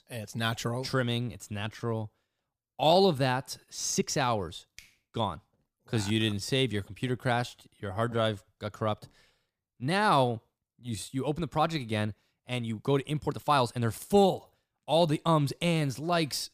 Hey, it's natural. Trimming, it's natural. All of that, six hours gone. Because wow. you didn't save, your computer crashed, your hard drive got corrupt. Now you, you open the project again and you go to import the files and they're full. All the ums, ands, likes,